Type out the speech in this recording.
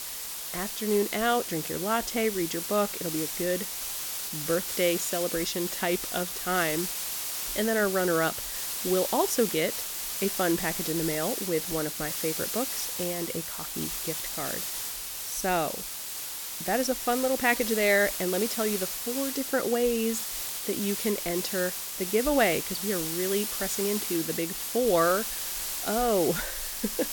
afternoon out, drink your latte, read your book. It'll be a good birthday celebration type of time. And then our runner up will also get a fun package in the mail with one of my favorite books and a coffee gift card. So that is a fun little package there. And let me tell you the four different ways. That you can enter the giveaway because we are really pressing into the big four. Oh,